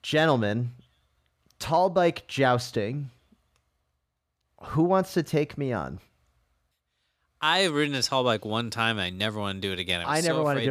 Gentlemen, tall bike jousting. Who wants to take me on? I've ridden this tall bike one time. And I never want to do it again. I'm so afraid do